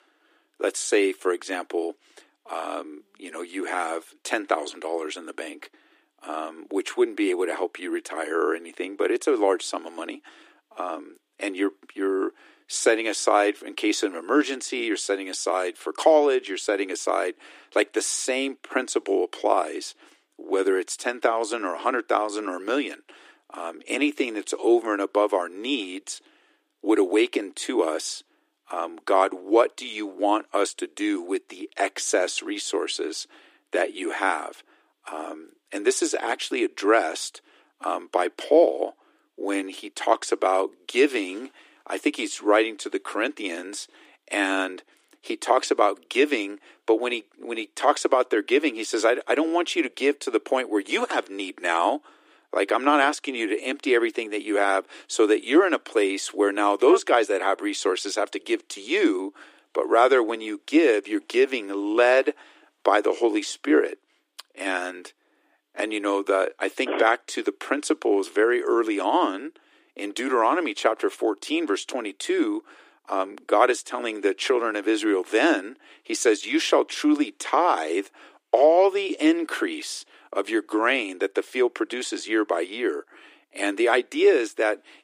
let's say, for example, um, you know, you have ten thousand dollars in the bank. Um, which wouldn't be able to help you retire or anything but it's a large sum of money um, and you're, you're setting aside in case of an emergency you're setting aside for college you're setting aside like the same principle applies whether it's 10,000 or 100,000 or a million um, anything that's over and above our needs would awaken to us um, god what do you want us to do with the excess resources that you have um, and this is actually addressed um, by Paul when he talks about giving. I think he's writing to the Corinthians, and he talks about giving. But when he when he talks about their giving, he says, I, "I don't want you to give to the point where you have need now. Like I'm not asking you to empty everything that you have so that you're in a place where now those guys that have resources have to give to you. But rather, when you give, you're giving led by the Holy Spirit." and and you know that i think back to the principles very early on in deuteronomy chapter 14 verse 22 um, god is telling the children of israel then he says you shall truly tithe all the increase of your grain that the field produces year by year and the idea is that